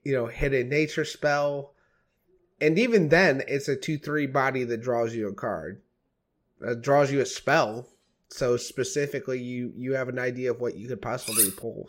you know, hit a nature spell, and even then, it's a two-three body that draws you a card, that draws you a spell. So specifically, you you have an idea of what you could possibly pull.